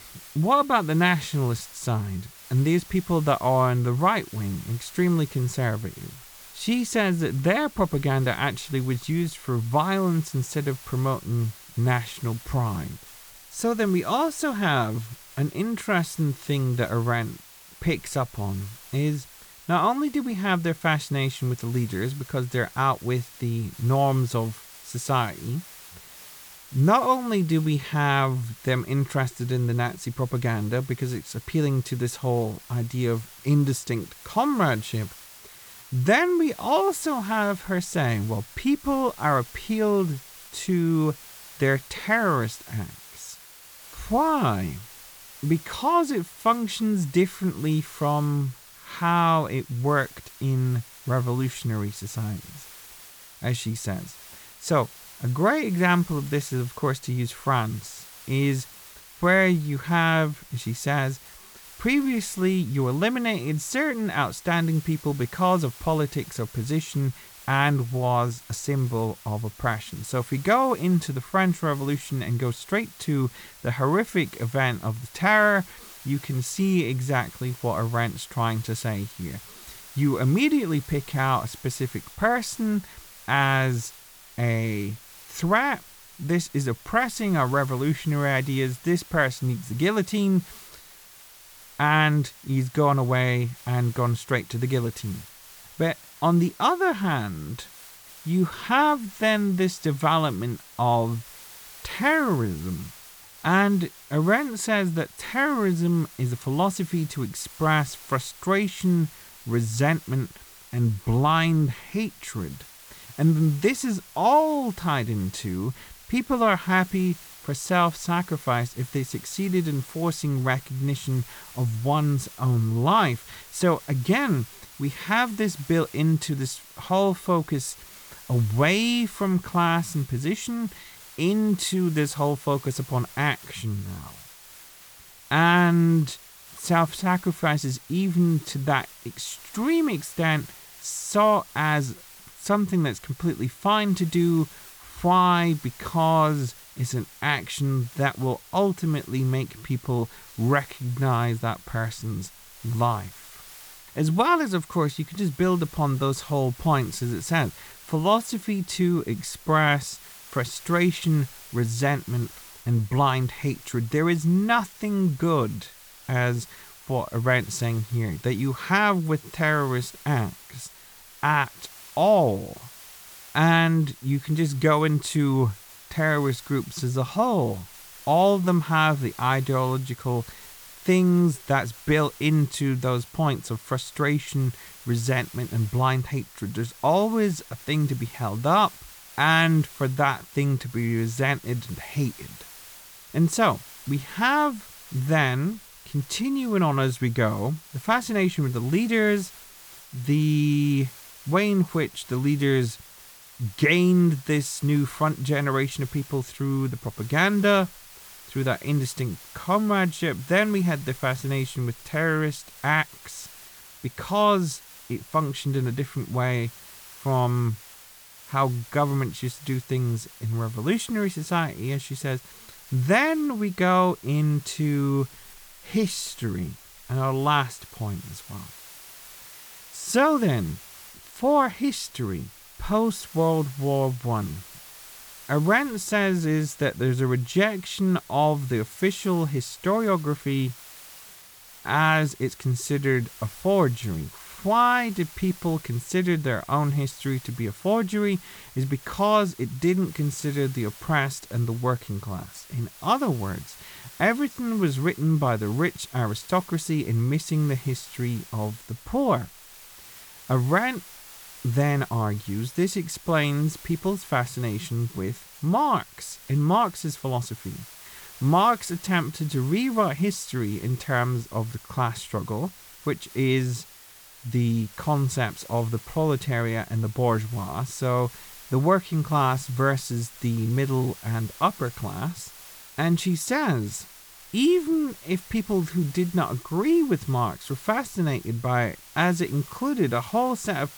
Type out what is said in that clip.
what about the nationalist side? And these people that are on the right wing, extremely conservative, she says that their propaganda actually was used for violence instead of promoting national pride. So then we also have an interesting thing that Arendt picks up on is, not only do we have their fascination with the leaders because they're out with the norms of society, not only do we have them interested in the Nazi propaganda because it's appealing to this whole idea of indistinct comradeship, then we also have her saying, well, people are appealed to their terrorist acts. Why? Because it functions differently from how it worked in revolutionary societies, as she says. So, a great example of this is, of course, to use France, is where you have, as she says, previously you eliminated certain outstanding people because of politics or position, and was a symbol of oppression. So if we go into the French Revolution and go straight to the horrific event of the Terror, you can see exactly what Arent's trying to say here. You immediately pick out a specific person as a threat this is oppressing our revolutionary ideas this person needs the guillotine and he's gone away and gone straight to the guillotine. but on the other hand you have then this development of terrorism and arendt says that terrorism is a philosophy to express frustration resentment and blind hatred and this is all tied into people are happy for self sacrifice if they succeeded in forcing recognition of one's own life so again we have this built into this whole focus away from class and position into this whole focus upon action now and self sacrifice is even to that extreme extent saw as Something that's completely fine to do. Why? Because it's an action that will ultimately make people recognize that person's life. As well as, of course, you can just build upon those whole points, as it says. Philosophy to express frustration, resentment, and blind hatred. There is nothing good, as for rent saying here, that you have with terrorist acts at all. And you can just go into terrorist groups as a whole. All of them have the ideological things that's built into those points of frustration, resentment, and blind hatred. There's always a thing to be held up and for that thing to be resented and hated. And so we have then, continuing on as we go, the fascination with the leaders, the. Way in which the leaders gained this new front generation of people through the propaganda, through that indistinct comradeship. Then we had the fascination with terrorist acts because it functioned in a different way from how governments used to do things in revolutionary society, as she says. Then we go into history and our last point as well. So then, for history post-World War One, Arendt says is that there's a rejection of the official historiography as it's considered a forgery. Why did people consider their own history to be a forgery is because it didn't consider the oppressed and the working class. In other words, everything was written by the rich aristocracy in missing the history of the poor. Arendt then argues this explains people's fascination with Marx in Marx's philosophy. Marx attempted to rewrite history in terms of the class struggle, which is the concepts of the proletariat and the bourgeois, so the working class versus the middle and upper class. And she says. Even if people who did not agree with Marx were fascinated by it, as it included a whole set of